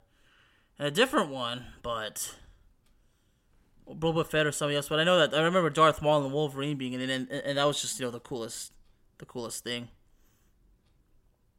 a different one. But Boba Fett or something else, but I know that I remember Darth Maul and Wolverine being in it, and, and and that was just you know the coolest, the coolest thing.